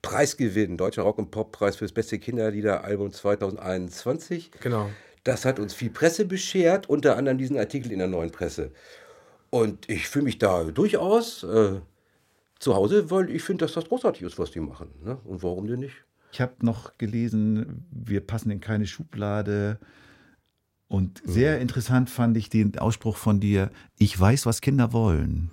Preisgewinn, Deutscher Rock- und Pop für das beste Kinderlieder-Album 2021. Genau. Das hat uns viel Presse beschert, unter anderem diesen Artikel in der neuen Presse. Und ich fühle mich da durchaus äh, zu Hause, weil ich finde, dass das großartig ist, was die machen. Ne? Und warum denn nicht? Ich habe noch gelesen, wir passen in keine Schublade. Und sehr ja. interessant fand ich den Ausspruch von dir. Ich weiß, was Kinder wollen.